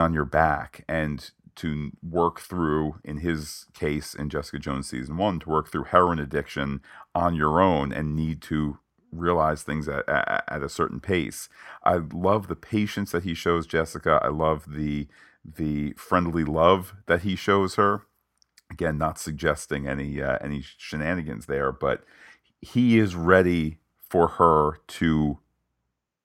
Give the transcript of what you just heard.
on your back and to work through. In his case, in Jessica Jones season one, to work through heroin addiction on your own and need to realize things at, at a certain pace. I love the patience that he shows Jessica. I love the the friendly love that he shows her again not suggesting any uh, any shenanigans there but he is ready for her to,